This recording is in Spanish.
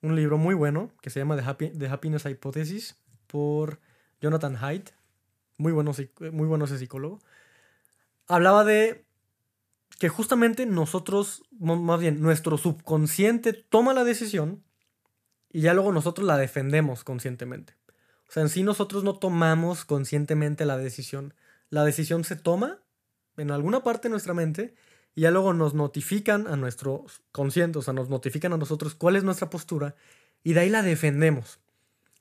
un libro muy bueno, que se llama The, Happy, The Happiness Hypothesis, por Jonathan Haidt Muy bueno, muy bueno ese psicólogo hablaba de que justamente nosotros más bien nuestro subconsciente toma la decisión y ya luego nosotros la defendemos conscientemente. O sea, en sí nosotros no tomamos conscientemente la decisión, la decisión se toma en alguna parte de nuestra mente y ya luego nos notifican a nuestro consciente, o sea, nos notifican a nosotros cuál es nuestra postura y de ahí la defendemos.